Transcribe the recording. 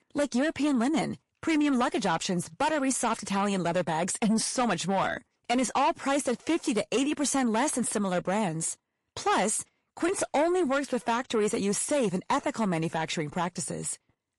like European linen, premium luggage options, buttery soft Italian leather bags, and so much more. And is all priced at 50 to 80% less than similar brands. Plus, Quince only works with factories that use safe and ethical manufacturing practices